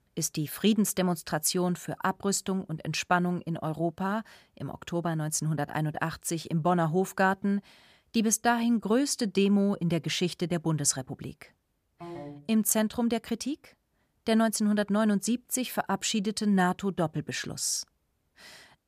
ist die Friedensdemonstration für Abrüstung und Entspannung in Europa im Oktober 1981 im Bonner Hofgarten die bis dahin größte Demo in der Geschichte der Bundesrepublik. Im Zentrum der Kritik der 1979 verabschiedete NATO-Doppelbeschluss.